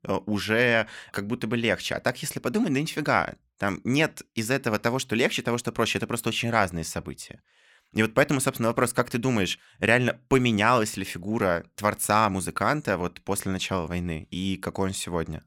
уже как будто бы легче. А так, если подумать, ну да нифига, там нет из этого того, что легче, того, что проще, это просто очень разные события. И вот поэтому, собственно, вопрос, как ты думаешь, реально поменялась ли фигура творца-музыканта вот после начала войны, и какой он сегодня?